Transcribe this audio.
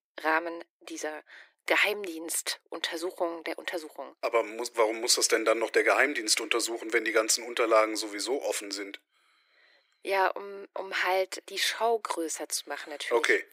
Rahmen dieser. Geheimdienst, Untersuchung der Untersuchung. Aber muss, warum muss das denn dann noch der Geheimdienst untersuchen, wenn die ganzen Unterlagen sowieso offen sind? Ja, um, um halt die Schau größer zu machen natürlich. Okay.